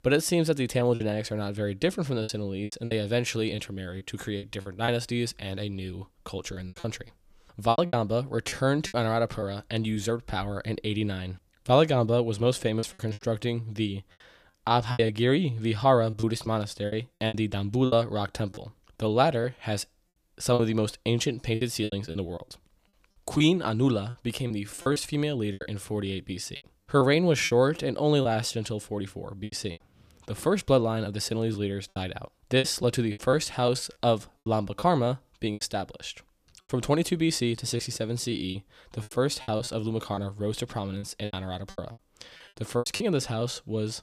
But it seems that the Tamil genetics are not very different from the Sinhalese, and they eventually intermarried to create different dynasties and a new culture in the country. Valagamba returned to Anuradhapura and usurped power in 89. Valagamba was most famous for constructing the adhyagiri Vihara Buddhist Monastery and the Dambula Rock Temple. The latter has some of the most ancient painted ceilings in the world. Queen Anula became the first female leader in 48 BC. Her reign was short and only lasted until 44 BC. The first bloodline of the Sinhalese leaders died out. This led to the first house of Lambakarma being established. From 22 BC to 67 CE, the first house of Lumakarna rose to prominence in Anuradhapura. The first king of this house was